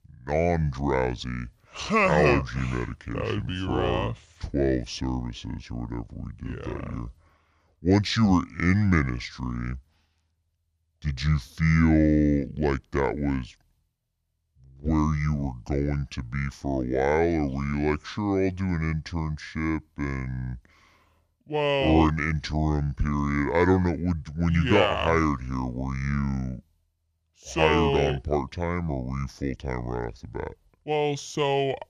non-drowsy allergy medication for rough. our twelve services or whatever we did yeah. that year. Once you were in ministry, did you feel like that was where you were going to be for a while, or were you like, sure, I'll do an internship and well, or an interim period? I don't know when you yeah. got hired here. Were you? So, Hired on part-time or were you full-time right off the bat? Well, so